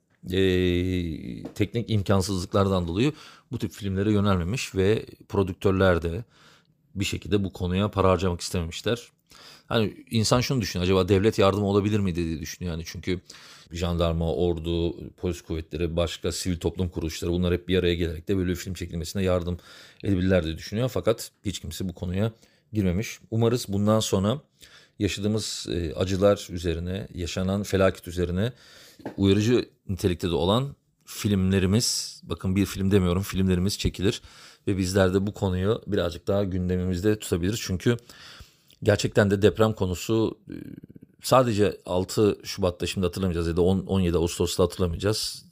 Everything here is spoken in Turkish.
e, teknik imkansızlıklardan dolayı bu tip filmlere yönelmemiş ve prodüktörler de bir şekilde bu konuya para harcamak istememişler. Hani insan şunu düşünüyor acaba devlet yardım olabilir mi diye düşünüyor yani çünkü jandarma, ordu, polis kuvvetleri, başka sivil toplum kuruluşları bunlar hep bir araya gelerek de böyle bir film çekilmesine yardım edebilirler diye düşünüyor. Fakat hiç kimse bu konuya girmemiş. Umarız bundan sonra yaşadığımız acılar üzerine, yaşanan felaket üzerine uyarıcı nitelikte de olan filmlerimiz, bakın bir film demiyorum filmlerimiz çekilir ve bizler de bu konuyu birazcık daha gündemimizde tutabiliriz. Çünkü gerçekten de deprem konusu sadece 6 Şubat'ta şimdi hatırlamayacağız ya da 10, 17 Ağustos'ta hatırlamayacağız.